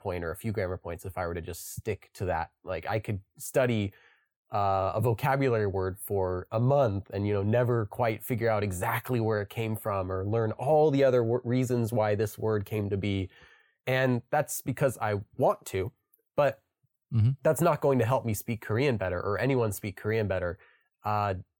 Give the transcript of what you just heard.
or a few grammar points if I were to just stick to that. Like I could study uh, a vocabulary word for a month and, you know, never quite figure out exactly where it came from or learn all the other wor- reasons why this word came to be. And that's because I want to, but Mm-hmm. That's not going to help me speak Korean better or anyone speak Korean better. Uh,